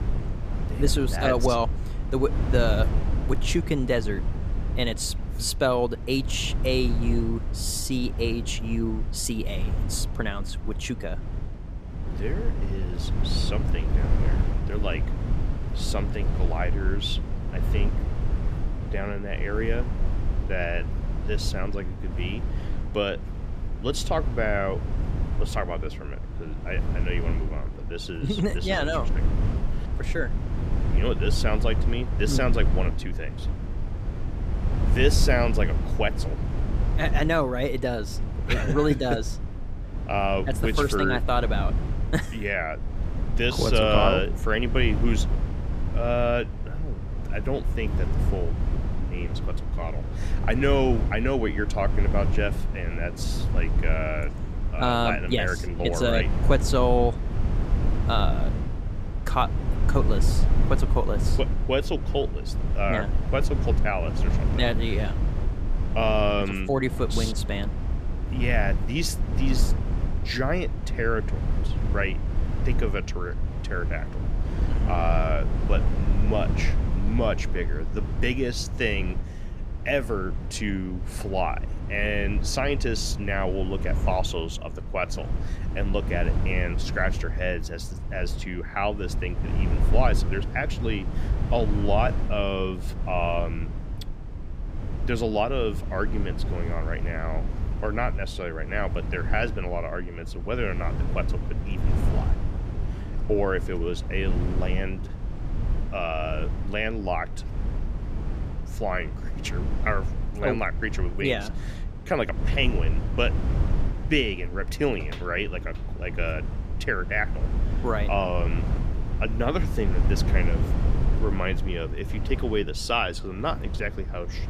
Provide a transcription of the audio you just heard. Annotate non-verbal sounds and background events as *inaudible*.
Yeah, this was uh, well the the Huichucan Desert, and it's spelled H A U C H U C A. It's pronounced Wachuka. There is something down there. They're like something gliders, I think, down in that area. That this sounds like it could be. But let's talk about let's talk about this for a minute because I I know you want to move on, but this is this *laughs* yeah, is interesting for sure you know what this sounds like to me this mm. sounds like one of two things this sounds like a quetzal i, I know right it does it really does *laughs* uh that's the which first for, thing i thought about *laughs* yeah this uh, for anybody who's uh i don't i don't think that the full name is quetzalcoatl i know i know what you're talking about jeff and that's like uh, uh um, Latin American yes. lore, it's a right? quetzal uh coatless Quetzalcoatlus, Quetzalcoatlus, uh, yeah. or Quetzalcoatlus or something. Yeah, yeah. Forty um, foot wingspan. Yeah, these these giant pterodactyls, Right, think of a pterodactyl, ter- mm-hmm. uh, but much much bigger. The biggest thing. Ever to fly, and scientists now will look at fossils of the Quetzal and look at it and scratch their heads as to, as to how this thing could even fly. So there's actually a lot of um, there's a lot of arguments going on right now, or not necessarily right now, but there has been a lot of arguments of whether or not the Quetzal could even fly, or if it was a land uh, landlocked. Flying creature, or landlocked oh, creature with wings, yeah. kind of like a penguin, but big and reptilian, right? Like a like a pterodactyl, right? Um, another thing that this kind of reminds me of, if you take away the size, because I'm not exactly